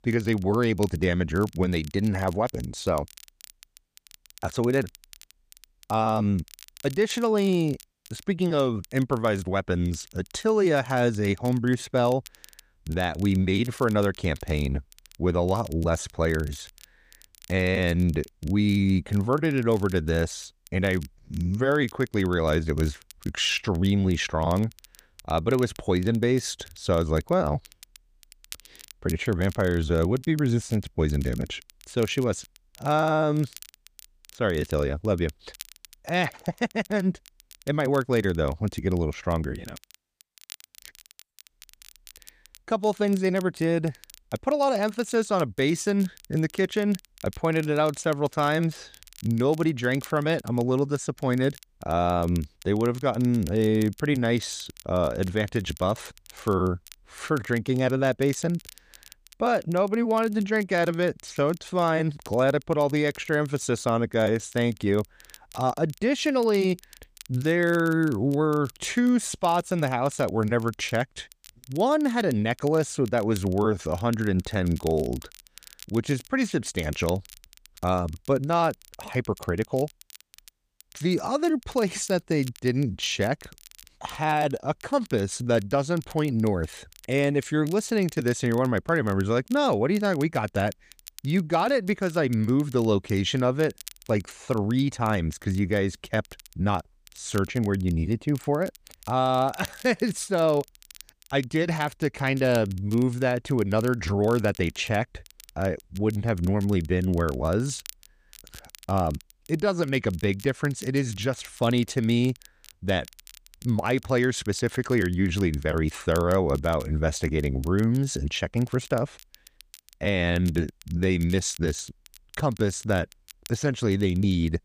because they were able to damage her when they didn't have weapons. So that's what we did. Um, additionally, speaking of improvised weapons, Attilia has a homebrew spell that we made for another campaign. With a lot less players. And we converted it over to this, and I very quickly realized it was extremely strong, uh, but it was poison based. So I was like, well, pretty sure vampires uh, would be resistant to poison damage. So she was. um Sorry, Atelia. Love you. And it might work later, though, once you get a little stronger, you know. Couple of things they never did. I put a lot of emphasis on a basin in the kitchen. I pointed it out several times. Nobody drank from it. I'm a little disappointed. Um, they would have gotten a pretty nice uh, advantage buff for for drinking out of that basin, but nobody wanted to drink out of it, so it's fine. Glad I put all the extra emphasis on it, guys. Thank you. Uh, additionally, there were two spots in the house that were never checked. One had a necklace that was worth 110 gold, which is pretty substantial, uh, but not hypercritical. The other place that they didn't check had a compass that doesn't point north. And if you're listening to this and you're one of my party members, you're like, no, what do you think? We got that. You got it because I moved the location of it like three times because you guys kept not searching where you needed to for it. Uh, so. I did have to kind of move that to another drawer that they checked. I wouldn't have normally been where it was. Um, it doesn't make a big difference. It is just funny to me that my players, specifically, are usually very thorough about investigating rooms and checking for stuff. And they miss this compass that essentially they need.